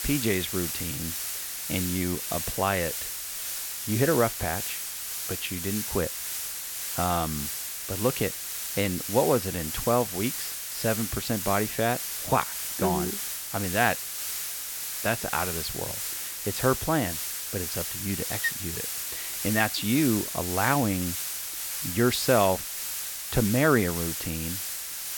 PJ's routine and you apply it. You hit a rough patch, but you didn't quit. Um, but look at, and what was it in twelve weeks? Seven percent body fat. Wha? Gone. Mm-hmm. I mean that, that's out of this world. It's her plan. But it's up to you to execute it. And that's you allowing yourself to marry a routine